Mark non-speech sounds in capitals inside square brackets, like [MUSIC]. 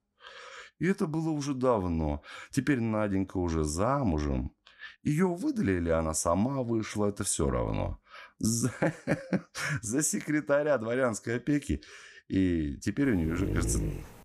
И это было уже давно. Теперь Наденька уже замужем. Ее выдали, или она сама вышла, это все равно. За... [LAUGHS] За секретаря дворянской опеки. И теперь у нее уже, кажется,